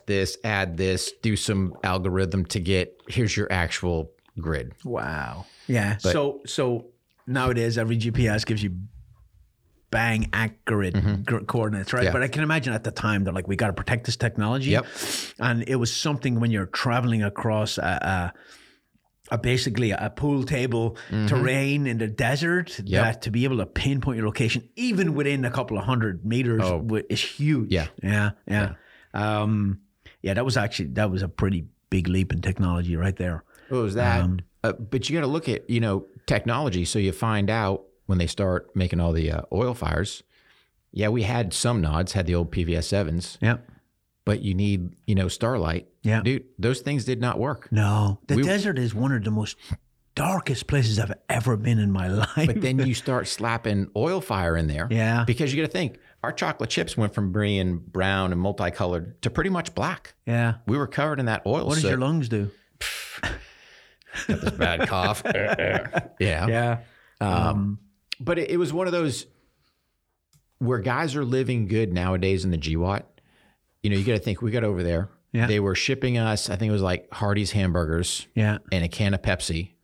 this, add this, do some algorithm to get here's your actual grid. Wow. Yeah. But- so so nowadays every GPS gives you. Bang accurate mm-hmm. coordinates, right? Yeah. But I can imagine at the time they're like, "We got to protect this technology," yep. and it was something when you're traveling across a, a, a basically a pool table mm-hmm. terrain in the desert yep. that to be able to pinpoint your location, even within a couple of hundred meters, oh. was, is huge. Yeah, yeah, yeah, yeah. Um, yeah. That was actually that was a pretty big leap in technology, right there. What Was that? Um, uh, but you got to look at you know technology, so you find out. When they start making all the uh, oil fires. Yeah, we had some nods, had the old PVS sevens. Yeah. But you need, you know, starlight. Yeah. Dude, those things did not work. No. The we desert w- is one of the most darkest places I've ever been in my life. But then you start slapping oil fire in there. yeah. Because you got to think our chocolate chips went from being brown and multicolored to pretty much black. Yeah. We were covered in that oil. What so- did your lungs do? got this bad cough. yeah. Yeah. Um- um- but it was one of those where guys are living good nowadays in the G.Wat. You know, you got to think we got over there. Yeah, they were shipping us. I think it was like Hardy's hamburgers. Yeah, and a can of Pepsi,